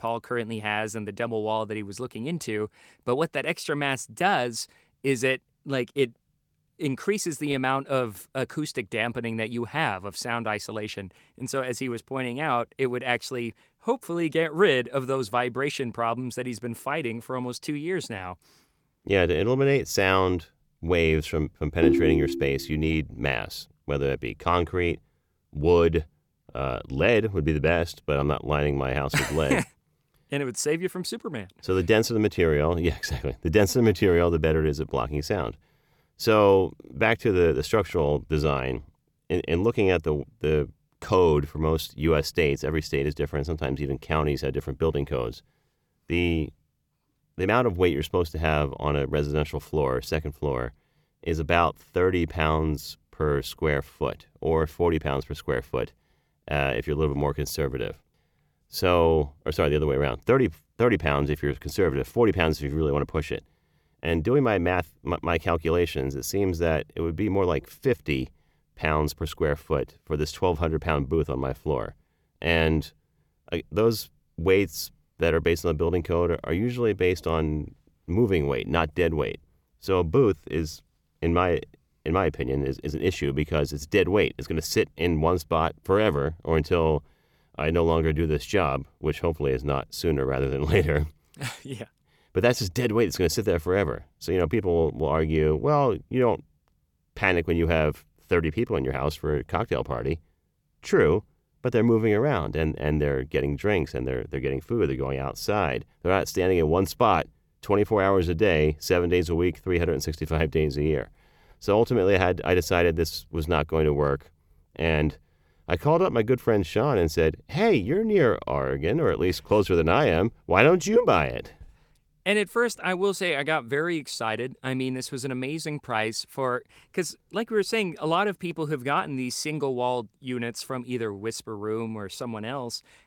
currently has and the double wall that he was looking into. But what that extra mass does is it, like, it. Increases the amount of acoustic dampening that you have of sound isolation, and so as he was pointing out, it would actually hopefully get rid of those vibration problems that he's been fighting for almost two years now. Yeah, to eliminate sound waves from from penetrating your space, you need mass, whether it be concrete, wood, uh, lead would be the best. But I'm not lining my house with lead. and it would save you from Superman. So the denser the material, yeah, exactly. The denser the material, the better it is at blocking sound. So, back to the, the structural design, in, in looking at the, the code for most US states, every state is different. Sometimes even counties have different building codes. The, the amount of weight you're supposed to have on a residential floor, second floor, is about 30 pounds per square foot or 40 pounds per square foot uh, if you're a little bit more conservative. So, or sorry, the other way around 30, 30 pounds if you're conservative, 40 pounds if you really want to push it. And doing my math, my calculations, it seems that it would be more like fifty pounds per square foot for this twelve hundred pound booth on my floor. And those weights that are based on the building code are usually based on moving weight, not dead weight. So a booth is, in my, in my opinion, is is an issue because it's dead weight. It's going to sit in one spot forever, or until I no longer do this job, which hopefully is not sooner rather than later. yeah. But that's just dead weight that's going to sit there forever. So, you know, people will argue, well, you don't panic when you have 30 people in your house for a cocktail party. True, but they're moving around and, and they're getting drinks and they're, they're getting food. They're going outside. They're not standing in one spot 24 hours a day, seven days a week, 365 days a year. So ultimately I had I decided this was not going to work. And I called up my good friend Sean and said, hey, you're near Oregon or at least closer than I am. Why don't you buy it? And at first I will say I got very excited. I mean this was an amazing price for because like we were saying, a lot of people have gotten these single walled units from either whisper room or someone else